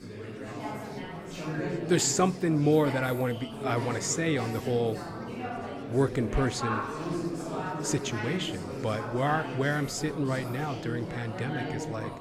There's something more that I want to be, I want to say on the whole work in person situation, but where, where I'm sitting right now during pandemic is